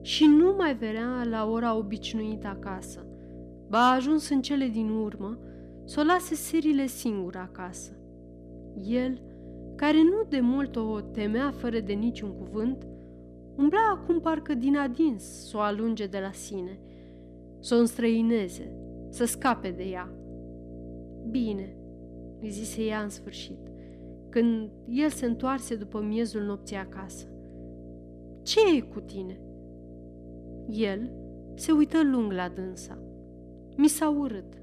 și nu mai venea la ora obișnuită acasă ba a ajuns în cele din urmă să o lase serile singură acasă. El, care nu de mult o temea fără de niciun cuvânt, umbla acum parcă din adins să o alunge de la sine, s o înstrăineze, să s-o scape de ea. Bine, îi zise ea în sfârșit, când el se întoarse după miezul nopții acasă. Ce e cu tine? El se uită lung la dânsa. Mi s-a urât,